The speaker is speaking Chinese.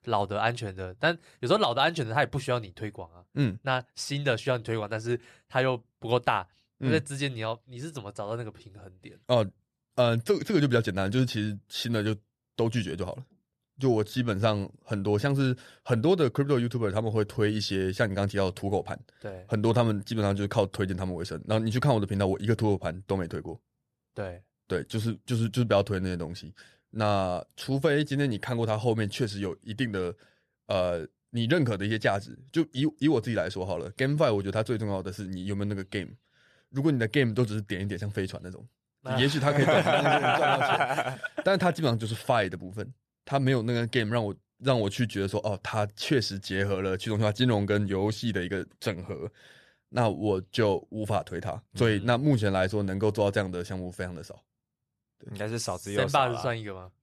老的、安全的。但有时候老的、安全的，它也不需要你推广啊。嗯，那新的需要你推广，但是它又不够大，那之间你要你是怎么找到那个平衡点？哦、啊，嗯、呃，这个这个就比较简单，就是其实新的就都拒绝就好了。就我基本上很多像是很多的 crypto youtuber，他们会推一些像你刚刚提到的土狗盘，对，很多他们基本上就是靠推荐他们为生。然后你去看我的频道，我一个土狗盘都没推过。对。对，就是就是就是不要推那些东西。那除非今天你看过它后面确实有一定的呃你认可的一些价值。就以以我自己来说好了，GameFi 我觉得它最重要的是你有没有那个 Game。如果你的 Game 都只是点一点像飞船那种，那也许它可以短暂赚到钱，但是它基本上就是 Fi 的部分，它没有那个 Game 让我让我去觉得说哦，它确实结合了去中心化金融跟游戏的一个整合，那我就无法推它。所以那目前来说，能够做到这样的项目非常的少。嗯应该是少之又少吧。是算一个吗